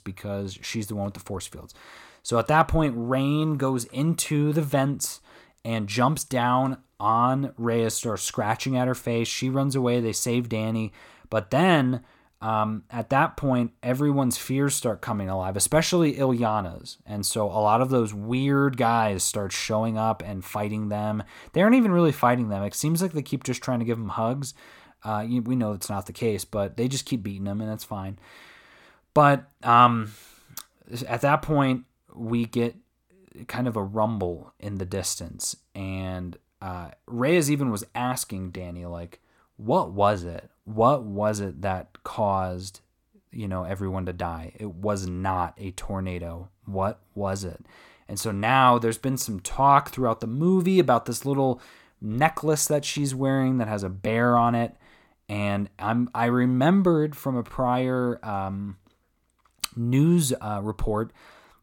because she's the one with the force fields so at that point rain goes into the vents and jumps down on Reyes, starts scratching at her face. She runs away. They save Danny. But then um, at that point, everyone's fears start coming alive, especially Ilyana's. And so a lot of those weird guys start showing up and fighting them. They aren't even really fighting them. It seems like they keep just trying to give them hugs. uh, you, We know that's not the case, but they just keep beating them, and that's fine. But um, at that point, we get kind of a rumble in the distance. And uh, reyes even was asking danny like what was it what was it that caused you know everyone to die it was not a tornado what was it and so now there's been some talk throughout the movie about this little necklace that she's wearing that has a bear on it and I'm, i remembered from a prior um, news uh, report